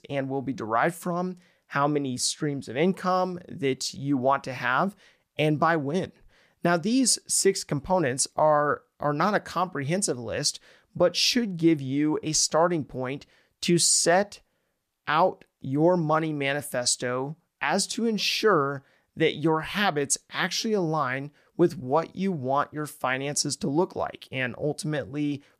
and will be derived from, how many streams of income that you want to have, and by when? Now, these six components are are not a comprehensive list. But should give you a starting point to set out your money manifesto as to ensure that your habits actually align with what you want your finances to look like and ultimately